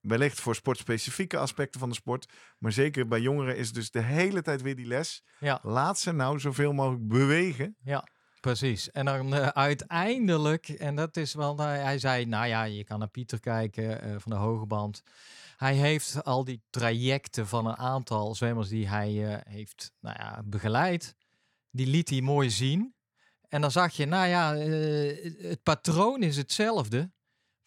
Wellicht voor sportspecifieke aspecten van de sport, maar zeker bij jongeren is dus de hele tijd weer die les. Ja. Laat ze nou zoveel mogelijk bewegen. Ja. Precies, en dan uh, uiteindelijk, en dat is wel, uh, hij zei, nou ja, je kan naar Pieter kijken uh, van de Hoge Band. Hij heeft al die trajecten van een aantal zwemmers die hij uh, heeft nou ja, begeleid, die liet hij mooi zien. En dan zag je, nou ja, uh, het patroon is hetzelfde.